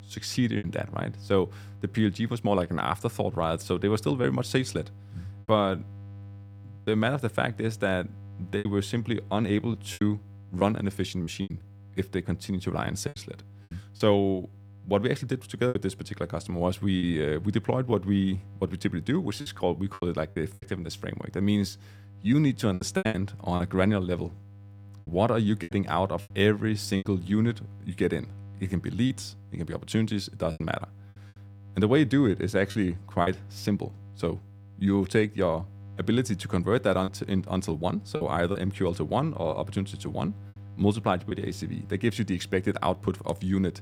succeeded in that right so the plg was more like an afterthought right so they were still very much sales-led mm-hmm. but the matter of the fact is that they were simply unable to run an efficient machine if they continue to rely on sales-led mm-hmm. so what we actually did together with this particular customer was we, uh, we deployed what we, what we typically do which is called we call it like the effectiveness framework that means you need to understand on a granular level what are you getting out of every single unit you get in? It can be leads, it can be opportunities, it doesn't matter. And the way you do it is actually quite simple. So you take your ability to convert that unto, in, until one, so either MQL to one or opportunity to one, multiplied with the ACV. That gives you the expected output of unit